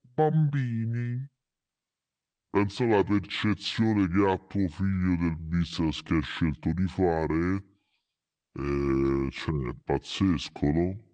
bambini. Pensa alla percezione che ha tuo figlio del business che ha scelto di fare? Eh, cioè, è pazzesco? No?